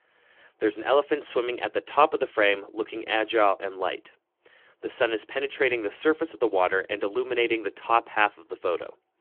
There's an elephant swimming at the top of the frame looking agile and light the sun is penetrating the surface of the water and illuminating the top half of the photo